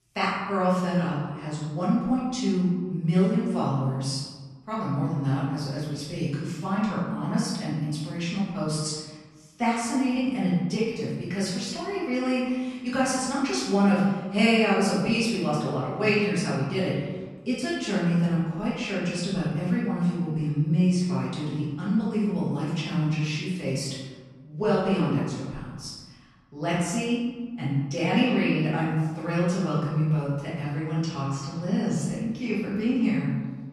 Fat Girl Fed Up, has 1.2 million followers, probably more than that as, as we speak, who find her honest and inspirational posts fascinating and addictive because her story really, you guys, it's not just one of, hey, I was obese, we lost a lot of weight, here's how we did it. It's a journey that I'm quite sure just about every one of you will be amazed by due to the unbelievable life challenges she faced, well beyond extra pounds. Lexi. And Danny Reed, I'm thrilled to welcome you both to Everyone Talks to Liz. Thank you for being here.